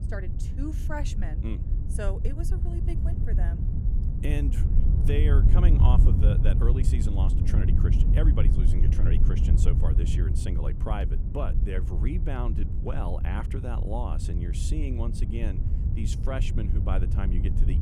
Started two freshmen, mm. so it was a really big win for them. And they are coming off of the, that early season loss to Trinity Christian. Everybody's losing to Trinity Christian so far this year in Single A Private, but they've rebounded well after that loss. And you're seeing once again these freshmen who, by the time you get to the